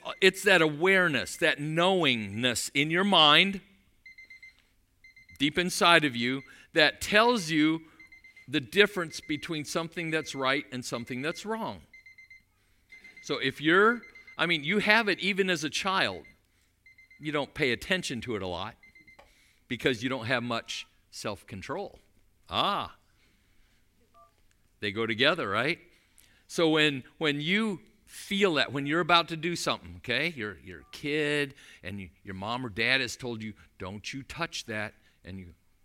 it's that awareness that knowingness in your mind deep inside of you that tells you the difference between something that's right and something that's wrong so if you're i mean you have it even as a child you don't pay attention to it a lot because you don't have much self-control ah they go together, right? So when, when you feel that, when you're about to do something, okay, you're, you're a kid and you, your mom or dad has told you, don't you touch that, and you,